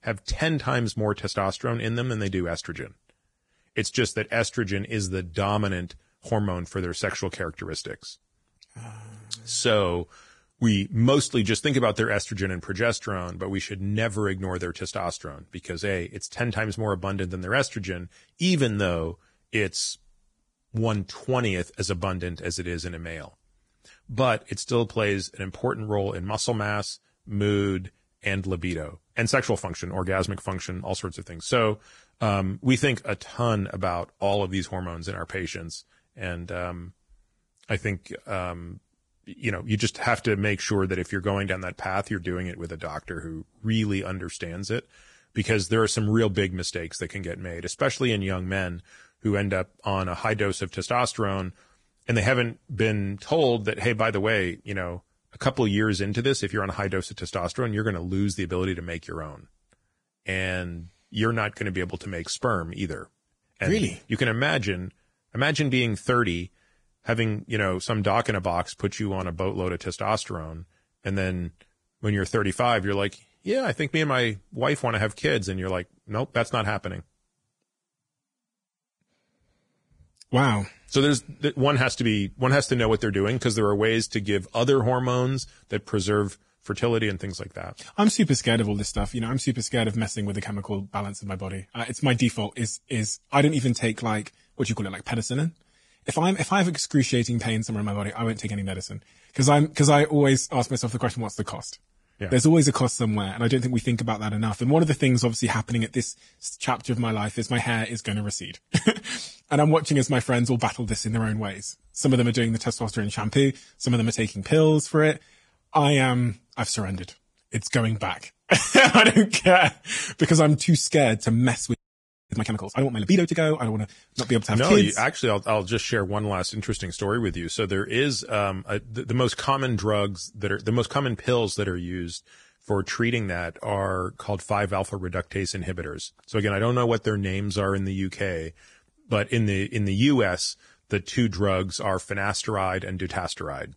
have 10 times more testosterone in them than they do estrogen it's just that estrogen is the dominant hormone for their sexual characteristics oh, so we mostly just think about their estrogen and progesterone but we should never ignore their testosterone because a it's 10 times more abundant than their estrogen even though it's 1 20th as abundant as it is in a male but it still plays an important role in muscle mass mood and libido and sexual function, orgasmic function, all sorts of things. So, um, we think a ton about all of these hormones in our patients. And um, I think, um, you know, you just have to make sure that if you're going down that path, you're doing it with a doctor who really understands it, because there are some real big mistakes that can get made, especially in young men who end up on a high dose of testosterone and they haven't been told that, hey, by the way, you know, a couple of years into this, if you're on a high dose of testosterone, you're going to lose the ability to make your own, and you're not going to be able to make sperm either. And really? You can imagine, imagine being 30, having you know some doc in a box put you on a boatload of testosterone, and then when you're 35, you're like, yeah, I think me and my wife want to have kids, and you're like, nope, that's not happening. Wow so there's one has to be one has to know what they're doing because there are ways to give other hormones that preserve fertility and things like that i'm super scared of all this stuff you know i'm super scared of messing with the chemical balance of my body uh, it's my default is is i don't even take like what do you call it like pedicin if i'm if i have excruciating pain somewhere in my body i won't take any medicine because i'm because i always ask myself the question what's the cost yeah there's always a cost somewhere and i don't think we think about that enough and one of the things obviously happening at this chapter of my life is my hair is going to recede and i'm watching as my friends all battle this in their own ways some of them are doing the testosterone shampoo some of them are taking pills for it i am um, i've surrendered it's going back i don't care because i'm too scared to mess with my chemicals i don't want my libido to go i don't want to not be able to have no, kids actually I'll, I'll just share one last interesting story with you so there is um, a, the, the most common drugs that are the most common pills that are used for treating that are called 5-alpha reductase inhibitors so again i don't know what their names are in the uk but in the in the US the two drugs are finasteride and dutasteride